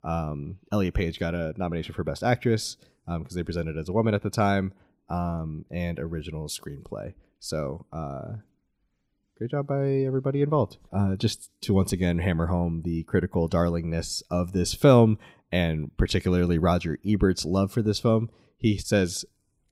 um, Elliot Page got a nomination for Best Actress because um, they presented it as a woman at the time, um, and original screenplay so, uh, great job by everybody involved uh just to once again hammer home the critical darlingness of this film and particularly Roger Ebert's love for this film. He says